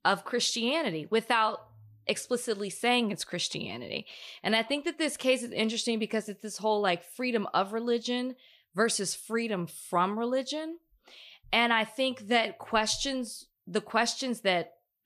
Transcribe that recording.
of Christianity without explicitly saying it's Christianity. And I think that this case is interesting because it's this whole like freedom of religion versus freedom from religion. And I think that questions, the questions that